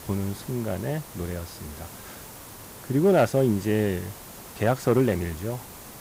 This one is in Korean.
순간의 노래였습니다. 그리고 나서 이제 계약서를 내밀죠